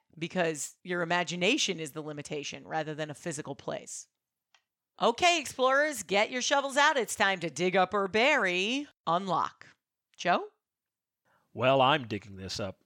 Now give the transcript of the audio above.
because your imagination is the limitation rather than a physical place. Okay, explorers, get your shovels out. It's time to dig up or bury. Unlock. Joe? Well, I'm digging this up.